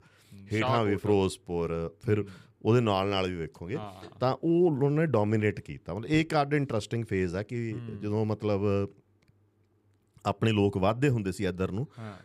ਹੇਠਾਂ ਵਿਫਰੋਜ਼ਪੁਰ ਫਿਰ ਉਹਦੇ ਨਾਲ ਨਾਲ ਵੀ ਵੇਖੋਗੇ ਤਾਂ ਉਹ ਲੋਨ ਨੇ ਡੋਮিনেਟ ਕੀਤਾ ਮਤਲਬ ਇਹ ਕਾਰਡ ਇੰਟਰਸਟਿੰਗ ਫੇਜ਼ ਆ ਕਿ ਜਦੋਂ ਮਤਲਬ ਆਪਣੇ ਲੋਕ ਵਾਧੇ ਹੁੰਦੇ ਸੀ ਇੱਧਰ ਨੂੰ